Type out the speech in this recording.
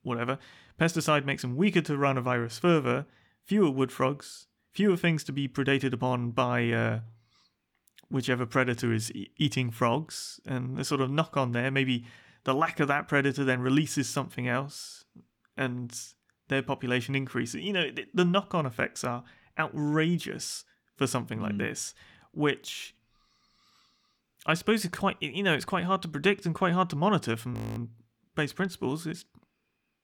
whatever pesticide makes them weaker to ranavirus further. Fewer wood frogs, fewer things to be predated upon by uh, whichever predator is e- eating frogs, and the sort of knock-on there maybe the lack of that predator then releases something else, and their population increases. You know, the, the knock-on effects are outrageous for something like mm. this, which I suppose it's quite you know, it's quite hard to predict and quite hard to monitor from base principles. It's